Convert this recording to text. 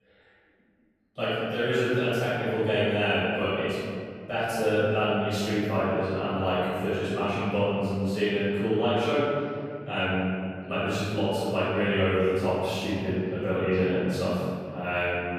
like, there is a, a technical game there, but it's better than your Street Fighters and the like for just mashing buttons and seeing a cool light show. Um, like there's just lots of like really over the top stupid abilities in it and stuff, um,